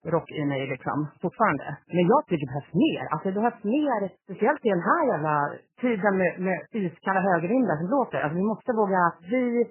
rock i mig liksom, fortfarande. Men jag tycker det behövs, mer. Alltså det behövs mer. Speciellt i den här jävla tiden med, med iskalla högervindar som blåser. Alltså vi måste våga, vi